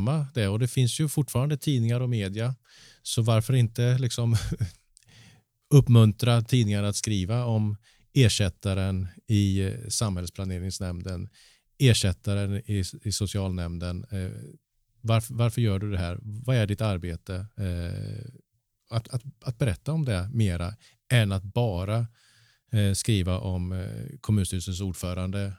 det och det finns ju fortfarande tidningar och media så varför inte liksom Uppmuntra tidningar att skriva om ersättaren i samhällsplaneringsnämnden, ersättaren i socialnämnden. Varför, varför gör du det här? Vad är ditt arbete? Att, att, att berätta om det mera än att bara skriva om kommunstyrelsens ordförande